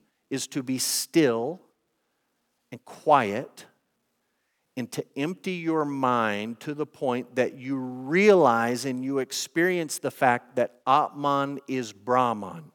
is to be still and quiet. And to empty your mind to the point that you realize and you experience the fact that Atman is Brahman,